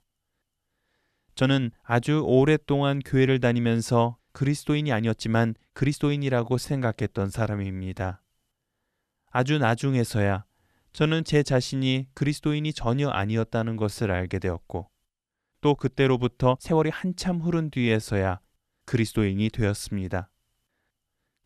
저는 아주 오랫동안 교회를 다니면서 그리스도인이 아니었지만 그리스도인이라고 생각했던 사람입니다. 아주 나중에서야 저는 제 자신이 그리스도인이 전혀 아니었다는 것을 알게 되었고 또 그때로부터 세월이 한참 흐른 뒤에서야 그리스도인이 되었습니다.